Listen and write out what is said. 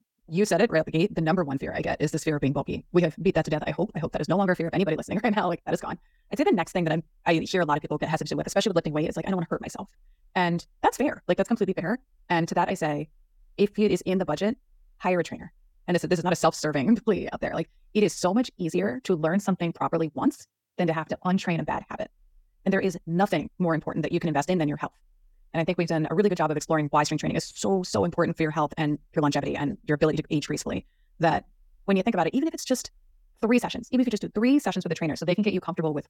you said it right out the gate. The number one fear I get is this fear of being bulky. We have beat that to death. I hope. I hope that is no longer a fear of anybody listening right now. Like that is gone. I'd say the next thing that i'm I hear a lot of people get hesitant with, especially with lifting weight is like, I don't want to hurt myself. And that's fair. Like that's completely fair. And to that, I say, if it is in the budget, hire a trainer. And this is this is not a self-serving plea out there. Like, it is so much easier to learn something properly once than to have to untrain a bad habit. And there is nothing more important that you can invest in than your health. And I think we've done a really good job of exploring why strength training is so, so important for your health and your longevity and your ability to age gracefully. That when you think about it, even if it's just Three sessions, even if you just do three sessions with the trainer, so they can get you comfortable with